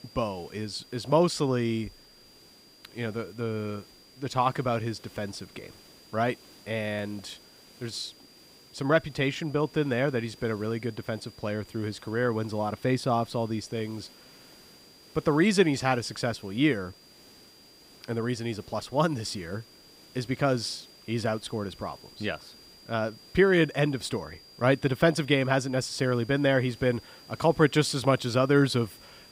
Bo is is mostly you know the the to talk about his defensive game right and there's some reputation built in there that he's been a really good defensive player through his career wins a lot of faceoffs all these things but the reason he's had a successful year and the reason he's a plus one this year is because he's outscored his problems yes uh, period end of story right the defensive game hasn't necessarily been there he's been a culprit just as much as others of